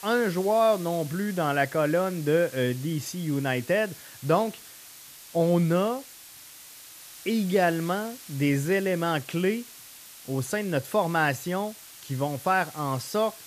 un joueur non plus dans la colonne de euh, DC United. Donc, on a également des éléments clés au sein de notre formation qui vont faire en sorte